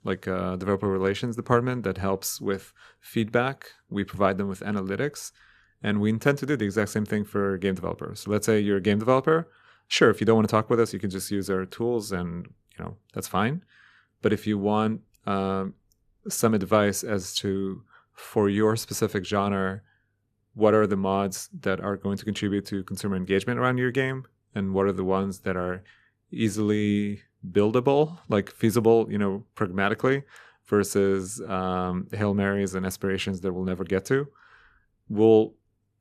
like a developer relations department, that helps with feedback. We provide them with analytics. And we intend to do the exact same thing for game developers. So let's say you're a game developer. Sure, if you don't want to talk with us, you can just use our tools and you know that's fine. But if you want uh, some advice as to for your specific genre, what are the mods that are going to contribute to consumer engagement around your game and what are the ones that are easily buildable, like feasible, you know, pragmatically, versus um, Hail Marys and aspirations that we'll never get to. We'll,